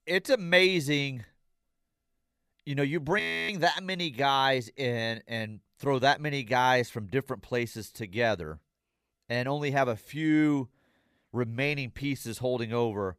it's amazing you know you bring that many guys in and throw that many guys from different places together and only have a few remaining pieces holding over